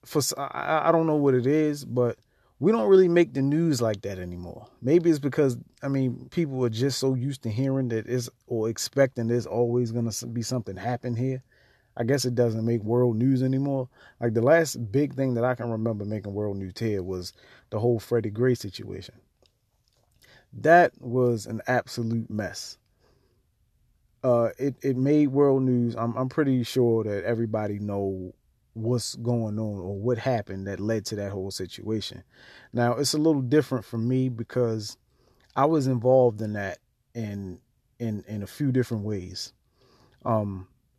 for I don't know what it is, but we don't really make the news like that anymore. Maybe it's because I mean, people are just so used to hearing that it's, or expecting there's always gonna be something happen here. I guess it doesn't make world news anymore. Like the last big thing that I can remember making world news here was the whole Freddie Gray situation. That was an absolute mess. Uh, it it made world news. I'm, I'm pretty sure that everybody know what's going on or what happened that led to that whole situation. Now, it's a little different for me because I was involved in that in in in a few different ways. Um